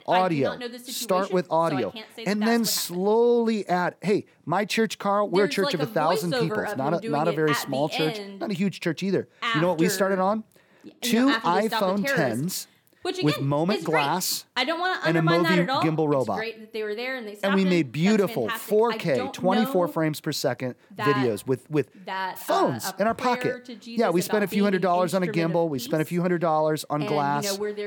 audio, start with audio. And then slowly add, hey, my church, Carl, we're a church of a thousand people. It's not a, not a very small church, not a huge church either. You know what we started on? Two iPhone 10s with Moment Glass and a Movi gimbal robot. And we made beautiful 4K, 24 frames per second videos with, with phones in our pocket yeah we spent a few hundred dollars on a gimbal we spent a few hundred dollars on glass